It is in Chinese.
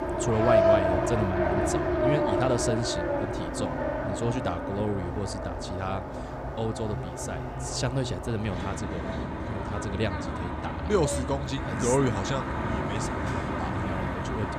除了外以外，也真的蛮难找了。因为以他的身形跟体重，你说去打 Glory 或是打其他欧洲的比赛，相对起来真的没有他这个没有他这个量级可以打了。六十公斤，Glory 好像也没什么人吧？没有啦，我我